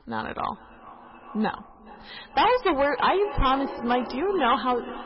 not at all. No. That was the worst. I promise, Mike. Do you know how?